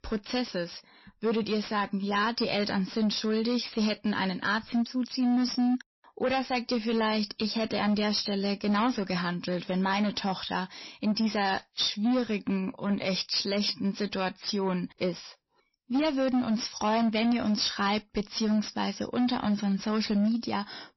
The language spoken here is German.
Prozesses, Würdet ihr sagen, ja, die Eltern sind schuldig, sie hätten einen Arzt hinzuziehen müssen? Oder sagt ihr vielleicht, ich hätte an der Stelle genauso gehandelt, wenn meine Tochter in dieser schwierigen und echt schlechten Situation ist? Wir würden uns freuen, wenn ihr uns schreibt bzw. unter unseren Social Media